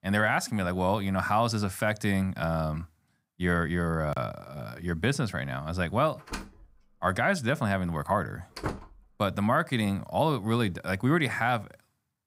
And they were asking me, like, "Well, you know, how is this affecting um, your, your, uh, uh, your business right now?" I was like, "Well, our guys are definitely having to work harder, but the marketing, all of it really, like, we already have